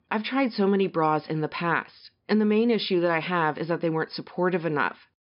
I've tried so many bras in the past, and the main issue that I have is that they weren't supportive enough,